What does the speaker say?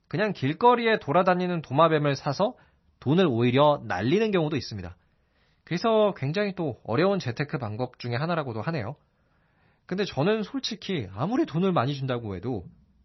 그냥 길거리에 돌아다니는 도마뱀을 사서 돈을 오히려 날리는 경우도 있습니다. 그래서 굉장히 또 어려운 재테크 방법 중에 하나라고도 하네요. 근데 저는 솔직히 아무리 돈을 많이 준다고 해도